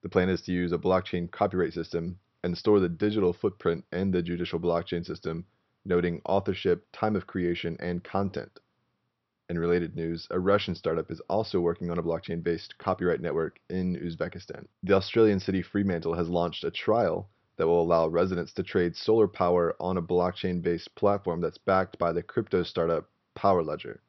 the plan is to use a blockchain copyright system and store the digital footprint in the judicial blockchain system, noting authorship, time of creation, and content. In related news, a Russian startup is also working on a blockchain based copyright network in Uzbekistan. The Australian city Fremantle has launched a trial that will allow residents to trade solar power on a blockchain based platform that's backed by the crypto startup ledger.